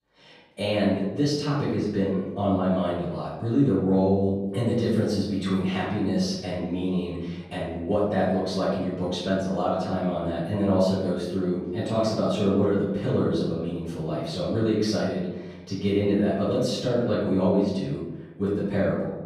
And this topic has been on my mind a lot. Really, the role and the differences between happiness and meaning and what that looks like. And your book spends a lot of time on that and then also goes through and talks about sort of what are the pillars of a meaningful life. So I'm really excited to get into that. But let's start, like we always do, with the parable.